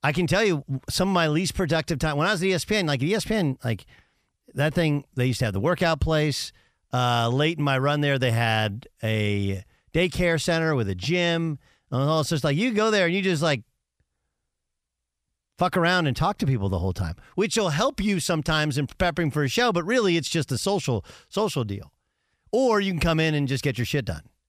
I can tell you some of my least productive time when I was at ESPN. Like ESPN, like that thing they used to have the workout place. Uh, late in my run there, they had a daycare center with a gym and it's just Like you go there and you just like fuck around and talk to people the whole time, which will help you sometimes in prepping for a show. But really, it's just a social social deal. Or you can come in and just get your shit done